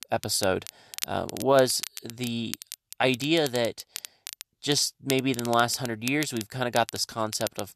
episode, uh, was the idea that just maybe in the last hundred years, we've kind of got this concept of